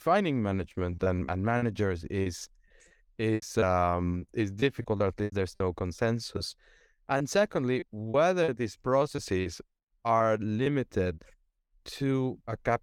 management and and managers is is um is difficult, at least there's no consensus and secondly whether these processes are limited to a